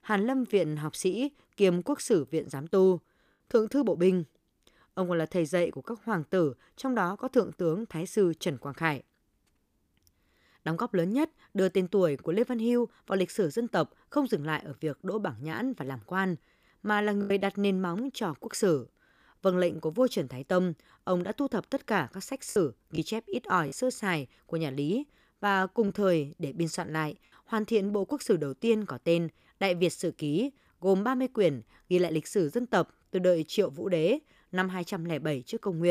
hàn lâm viện học sĩ kiêm quốc sử viện giám tu thượng thư bộ binh ông còn là thầy dạy của các hoàng tử trong đó có thượng tướng thái sư trần quang khải đóng góp lớn nhất đưa tên tuổi của lê văn hưu vào lịch sử dân tộc không dừng lại ở việc đỗ bảng nhãn và làm quan mà là người đặt nền móng cho quốc sử Vâng lệnh của vua Trần Thái Tông, ông đã thu thập tất cả các sách sử, ghi chép ít ỏi sơ sài của nhà Lý và cùng thời để biên soạn lại, hoàn thiện bộ quốc sử đầu tiên có tên Đại Việt Sử Ký, gồm 30 quyển, ghi lại lịch sử dân tộc từ đời Triệu Vũ Đế năm 207 trước Công